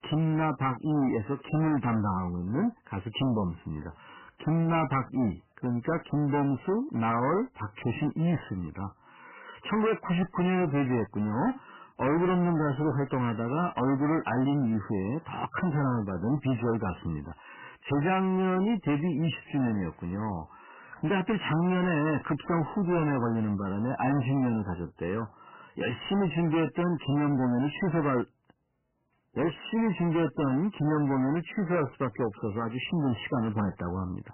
김나박 2에서 김을 담당하고 있는 가수 김범수입니다. 김나박 2. 그러니까 김범수, 나얼, 박효신, 이수입니다. 1999년에 데뷔했군요. 얼굴 없는 가수로 활동하다가 얼굴을 알린 이후에 더큰 사랑을 받은 비주얼 가수입니다. 재작년이 데뷔 20주년이었군요. 근데 하필 작년에 급성 후두염에 걸리는 바람에 안식년을 가졌대요. 열심히 준비했던, 기념 공연을 취소발, 열심히 준비했던 기념 공연을 취소할 수밖에 없어서 아주 힘든 시간을 보냈다고 합니다.